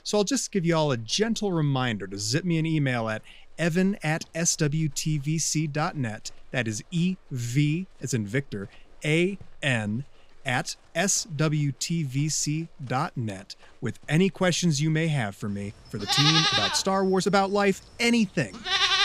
so i'll just give y'all a gentle reminder to zip me an email at evan at s w t v c that is e v as in victor a n at swtvc.net with any questions you may have for me, for the team, about Star Wars, about life, anything.